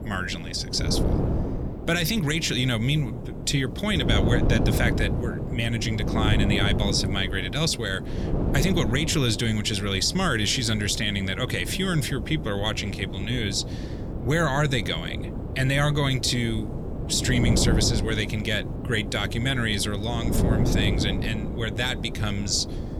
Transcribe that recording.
marginally successful but i think rachel you know I mean to your point about where that the fact that we're managing decline and the eyeballs have migrated elsewhere I think what Rachel is doing, which is really smart, is she's understanding that, okay, fewer and fewer people are watching cable news. Where are they going? And they are going to streaming services where they can get great documentaries or long form things, and, and where that becomes